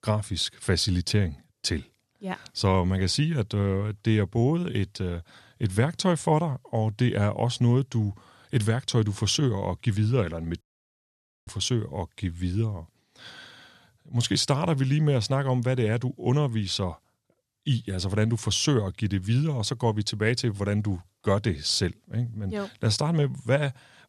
grafisk facilitering til. Ja. Så man kan sige, at uh, det er både et uh, et værktøj for dig, og det er også noget, du et værktøj, du forsøger at give videre, eller en metode, forsøger at give videre. Måske starter vi lige med at snakke om, hvad det er, du underviser i, altså hvordan du forsøger at give det videre. Og så går vi tilbage til, hvordan du gør det selv. Ikke? Men jo. Lad os starte med, hvad,